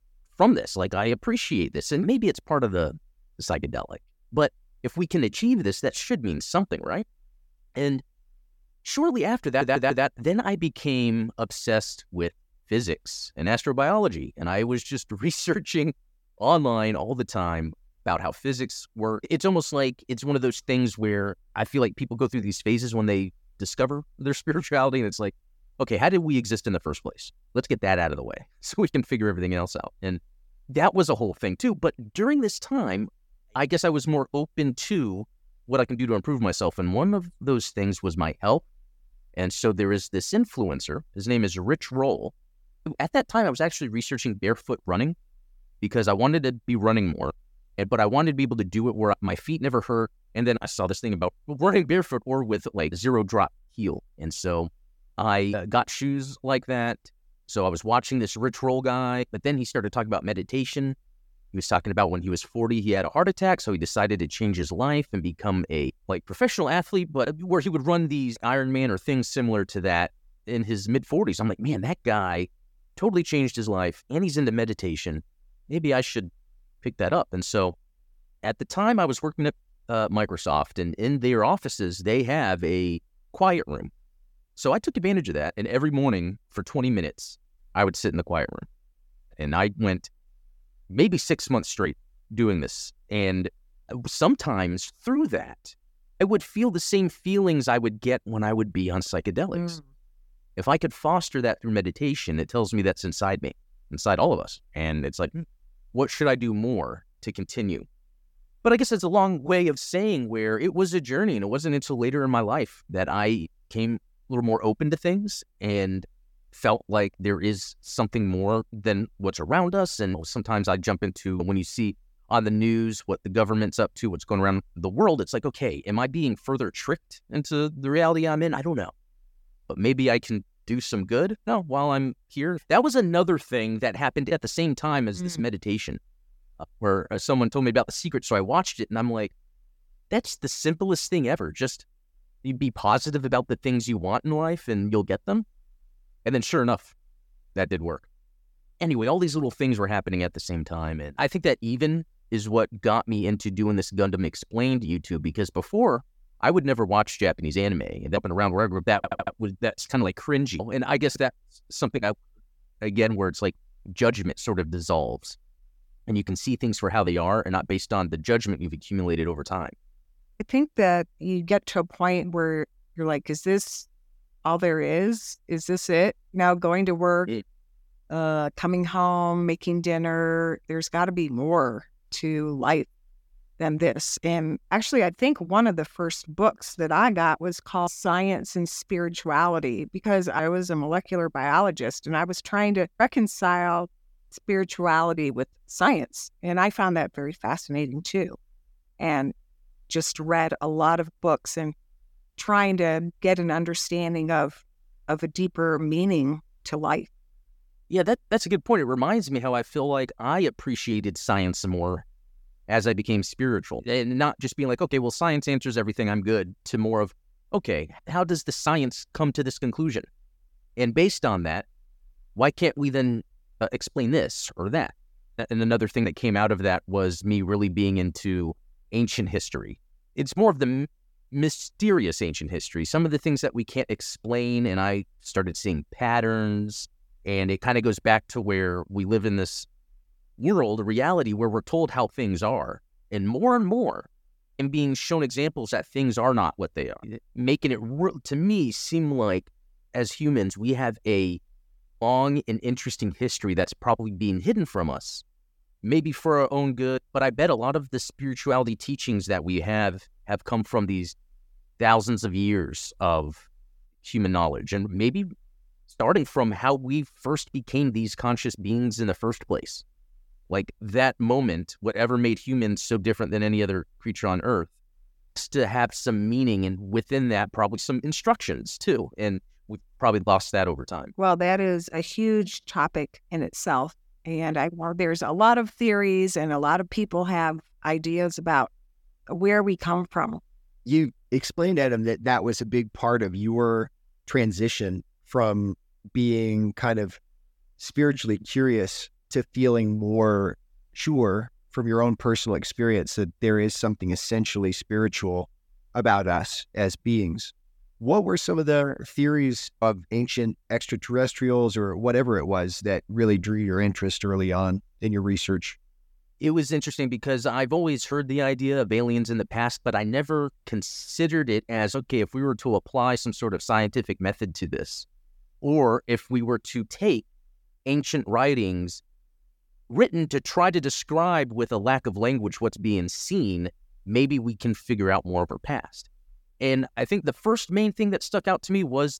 from this. Like I appreciate this. And maybe it's part of the, the psychedelic. But if we can achieve this, that should mean something, right? And shortly after that, then I became obsessed with physics and astrobiology. And I was just researching online all the time about how physics work it's almost like it's one of those things where i feel like people go through these phases when they discover their spirituality and it's like okay how did we exist in the first place let's get that out of the way so we can figure everything else out and that was a whole thing too but during this time i guess i was more open to what i can do to improve myself and one of those things was my health and so there is this influencer his name is rich roll at that time i was actually researching barefoot running because i wanted to be running more but i wanted to be able to do it where my feet never hurt and then i saw this thing about running barefoot or with like zero drop heel and so i got shoes like that so i was watching this ritual guy but then he started talking about meditation he was talking about when he was 40 he had a heart attack so he decided to change his life and become a like professional athlete but where he would run these iron man or things similar to that in his mid-40s i'm like man that guy totally changed his life and he's into meditation maybe I should pick that up and so at the time I was working at uh, Microsoft and in their offices they have a quiet room so I took advantage of that and every morning for 20 minutes I would sit in the quiet room and I went maybe 6 months straight doing this and sometimes through that I would feel the same feelings I would get when I would be on psychedelics mm. if I could foster that through meditation it tells me that's inside me inside all of us and it's like what should I do more to continue? But I guess it's a long way of saying where it was a journey and it wasn't until later in my life that I came a little more open to things and felt like there is something more than what's around us. And sometimes I jump into when you see on the news what the government's up to, what's going around the world, it's like, okay, am I being further tricked into the reality I'm in? I don't know. But maybe I can. Do some good. No, while I'm here, that was another thing that happened at the same time as mm. this meditation uh, where uh, someone told me about the secret. So I watched it and I'm like, that's the simplest thing ever. Just you'd be positive about the things you want in life and you'll get them. And then sure enough, that did work. Anyway, all these little things were happening at the same time. And I think that even is what got me into doing this Gundam Explained YouTube because before, I would never watch Japanese anime, and up and around where I grew that was that's kind of like cringy. And I guess that's something I, again, where it's like judgment sort of dissolves, and you can see things for how they are, and not based on the judgment you've accumulated over time. I think that you get to a point where you're like, "Is this all there is? Is this it?" Now going to work, uh, coming home, making dinner. There's got to be more to life than this and actually i think one of the first books that i got was called science and spirituality because i was a molecular biologist and i was trying to reconcile spirituality with science and i found that very fascinating too and just read a lot of books and trying to get an understanding of of a deeper meaning to life yeah that, that's a good point it reminds me how i feel like i appreciated science more as I became spiritual, and not just being like, okay, well, science answers everything, I'm good, to more of, okay, how does the science come to this conclusion? And based on that, why can't we then uh, explain this or that? And another thing that came out of that was me really being into ancient history. It's more of the m- mysterious ancient history, some of the things that we can't explain. And I started seeing patterns, and it kind of goes back to where we live in this. World, a reality where we're told how things are, and more and more, and being shown examples that things are not what they are, making it to me seem like as humans, we have a long and interesting history that's probably being hidden from us, maybe for our own good. But I bet a lot of the spirituality teachings that we have have come from these thousands of years of human knowledge, and maybe starting from how we first became these conscious beings in the first place. Like that moment, whatever made humans so different than any other creature on earth, has to have some meaning and within that, probably some instructions too. And we've probably lost that over time. Well, that is a huge topic in itself, and I well, there's a lot of theories, and a lot of people have ideas about where we come from. You explained, Adam, that that was a big part of your transition from being kind of spiritually curious. To feeling more sure from your own personal experience that there is something essentially spiritual about us as beings. What were some of the theories of ancient extraterrestrials or whatever it was that really drew your interest early on in your research? It was interesting because I've always heard the idea of aliens in the past, but I never considered it as okay, if we were to apply some sort of scientific method to this, or if we were to take ancient writings written to try to describe with a lack of language what's being seen, maybe we can figure out more of our past. And I think the first main thing that stuck out to me was